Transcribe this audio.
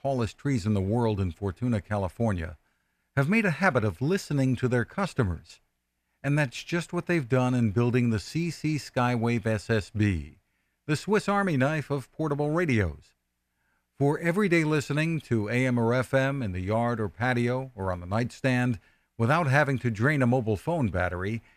trees in the world in Fortuna, California, have made a habit of listening to their customers, and that's just what they've done in building the CC Skywave SSB, the Swiss Army knife of portable radios. For everyday listening to AM or FM in the yard or patio or on the nightstand, Without having to drain a mobile phone battery,